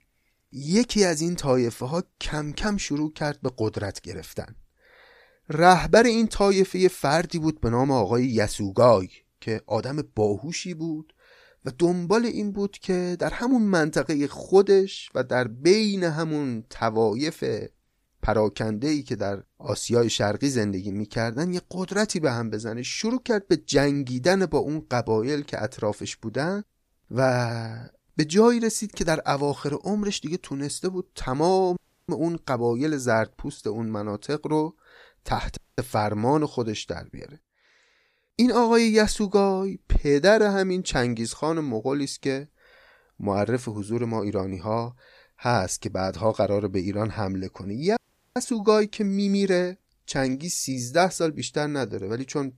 یکی از این تایفه ها کم کم شروع کرد به قدرت گرفتن رهبر این تایفه فردی بود به نام آقای یسوگای که آدم باهوشی بود و دنبال این بود که در همون منطقه خودش و در بین همون توایف پراکنده ای که در آسیای شرقی زندگی میکردند یه قدرتی به هم بزنه شروع کرد به جنگیدن با اون قبایل که اطرافش بودن و به جایی رسید که در اواخر عمرش دیگه تونسته بود تمام اون قبایل زردپوست اون مناطق رو تحت فرمان خودش در بیاره این آقای یسوگای پدر همین چنگیزخان خان است که معرف حضور ما ایرانی ها هست که بعدها قرار به ایران حمله کنه یسوگای که میمیره چنگی 13 سال بیشتر نداره ولی چون